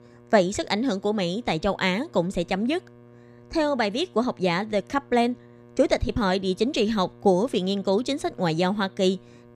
vậy sức ảnh hưởng của Mỹ tại châu Á cũng sẽ chấm dứt. Theo bài viết của học giả The Kaplan, Chủ tịch Hiệp hội Địa chính trị học của Viện Nghiên cứu Chính sách Ngoại giao Hoa Kỳ